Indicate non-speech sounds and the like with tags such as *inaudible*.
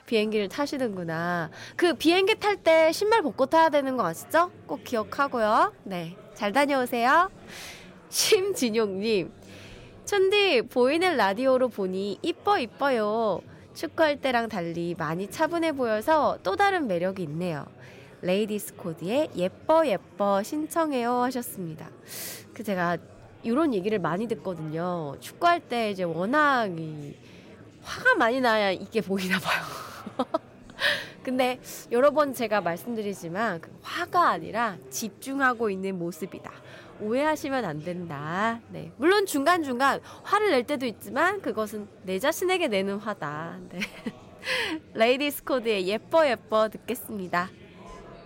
비행기를 타시는구나. 그 비행기 탈때 신발 벗고 타야 되는 거 아시죠? 꼭 기억하고요. 네. 잘 다녀오세요. 심진영 님. 천디 보이는 라디오로 보니 이뻐 이뻐요. 축구할 때랑 달리 많이 차분해 보여서 또 다른 매력이 있네요. 레이디스 코드에 예뻐 예뻐 신청해요 하셨습니다. 그 제가 요런 얘기를 많이 듣거든요. 축구할 때 이제 워낙이 화가 많이 나야 이게 보이나 봐요. *laughs* 근데, 여러 번 제가 말씀드리지만, 그 화가 아니라 집중하고 있는 모습이다. 오해하시면 안 된다. 네, 물론 중간중간 화를 낼 때도 있지만, 그것은 내 자신에게 내는 화다. 네. *laughs* 레이디스 코드의 예뻐 예뻐 듣겠습니다.